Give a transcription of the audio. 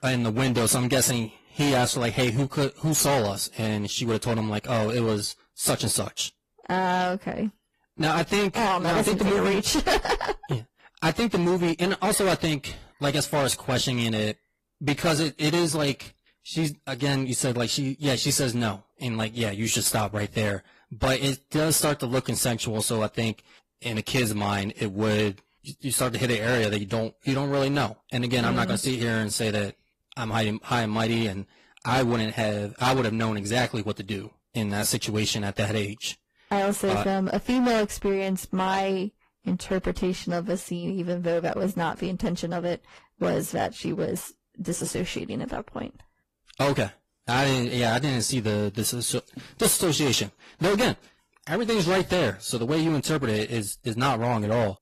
in the window, so I'm guessing he asked her, like, Hey, who could who saw us? and she would have told him, like, Oh, it was such and such. Uh, okay, now I think I think the movie, like yeah, I think the movie, and also I think, like, as far as questioning it, because it, it is like she's again, you said, like, she yeah, she says no, and like, Yeah, you should stop right there, but it does start to look consensual, so I think in a kid's mind, it would you start to hit an area that you don't you don't really know and again mm-hmm. i'm not going to sit here and say that i'm hiding high and mighty and i wouldn't have i would have known exactly what to do in that situation at that age i'll say uh, from a female experience my interpretation of the scene even though that was not the intention of it was that she was disassociating at that point okay i didn't yeah i didn't see the, the disassoci- disassociation. though again everything's right there so the way you interpret it is is not wrong at all